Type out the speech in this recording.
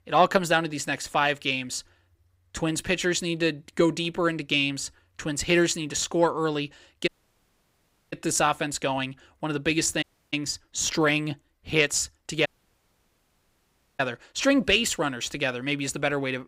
It all comes down to these next 5 games. Twins pitchers need to go deeper into games. Twins hitters need to score early, get this offense going. One of the biggest things, string hits together. String base runners together, maybe is the better way to